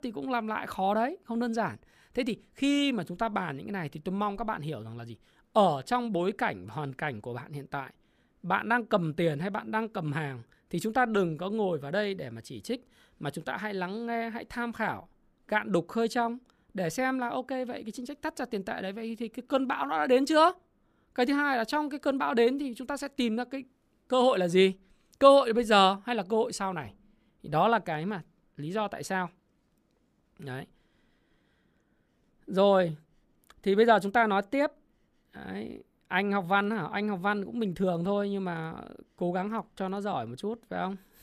thì cũng làm lại khó đấy Không đơn giản Thế thì khi mà chúng ta bàn những cái này Thì tôi mong các bạn hiểu rằng là gì Ở trong bối cảnh hoàn cảnh của bạn hiện tại Bạn đang cầm tiền hay bạn đang cầm hàng Thì chúng ta đừng có ngồi vào đây để mà chỉ trích Mà chúng ta hãy lắng nghe, hãy tham khảo Cạn đục hơi trong Để xem là ok vậy cái chính sách thắt chặt tiền tệ đấy Vậy thì cái cơn bão nó đã đến chưa Cái thứ hai là trong cái cơn bão đến Thì chúng ta sẽ tìm ra cái cơ hội là gì Cơ hội bây giờ hay là cơ hội sau này đó là cái mà lý do tại sao Đấy Rồi Thì bây giờ chúng ta nói tiếp Đấy, Anh học văn hả Anh học văn cũng bình thường thôi Nhưng mà cố gắng học cho nó giỏi một chút Phải không